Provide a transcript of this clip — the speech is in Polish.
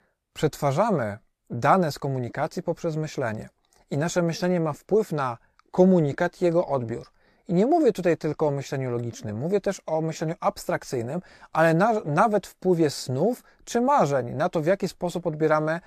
Przetwarzamy Dane z komunikacji poprzez myślenie. I nasze myślenie ma wpływ na komunikat i jego odbiór. I nie mówię tutaj tylko o myśleniu logicznym, mówię też o myśleniu abstrakcyjnym, ale na, nawet wpływie snów czy marzeń, na to, w jaki sposób odbieramy